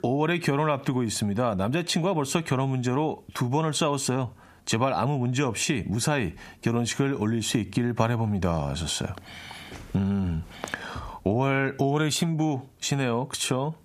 결혼을 앞두고 있습니다. 남자친구가 벌써 결혼 문제로 두 번을 싸웠어요. 제발 아무 문제 없이 무사히 결혼식을 올릴 수 있길 바래봅니다. 셨어요 음, 오월 5월, 오월에 신부시네요.